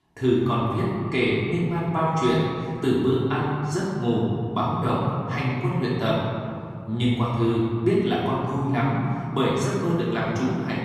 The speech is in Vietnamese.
Thư con viết kể miên man bao chuyện từ bữa ăn, giấc ngủ, báo động, hành quân luyện tập. Nhưng qua thư biết là con vui lắm bởi giấc mơ được làm chú hải